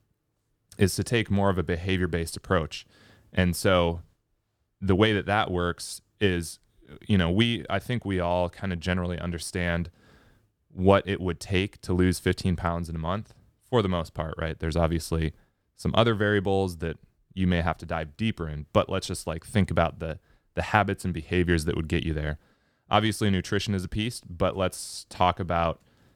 is to take more of a behavior-based approach and so the way that that works is you know we i think we all kind of generally understand what it would take to lose 15 pounds in a month for the most part right there's obviously some other variables that you may have to dive deeper in but let's just like think about the the habits and behaviors that would get you there Obviously nutrition is a piece, but let's talk about